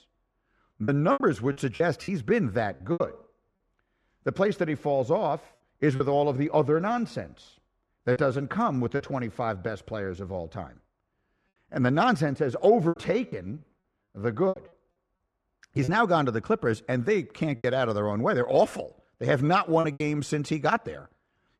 the numbers would suggest he's been that good. The place that he falls off is with all of the other nonsense that doesn't come with the 25 best players of all time. And the nonsense has overtaken the good. He's now gone to the Clippers and they can't get out of their own way. They're awful. They have not won a game since he got there.